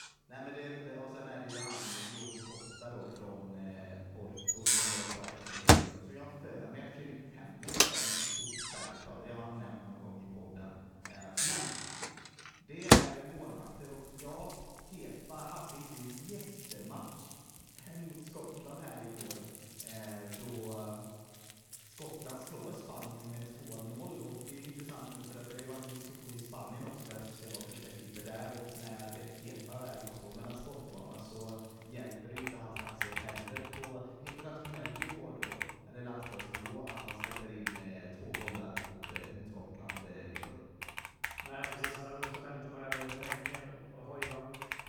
Nej, men det, och sen är det ju han Diogo Costa då från eh, Porto som det pratas en hel del om. Som jag för mig att Fredrik Temmes är en stort fan av. Det har han nämnt någon gång i podden. Eh, men det är målvakter och ja, Kepa hade inte en jättematch mot Skottland här igår, då Skottland slår Spanien med 2-0. och Det är ju intressant nu, för att det har ju varit en diskussion i Spanien också, vem som ska vara första keeper där. och När Kepa väl får stå mellan stolparna så hjälper det inte hans aktier heller på internationell nivå, då, eller landslagsnivå, att han släpper in två bollar mot, mot Skottland, Viktor. Nej, precis. Han har ju gått och väntat på det här väldigt länge och, och har ju varit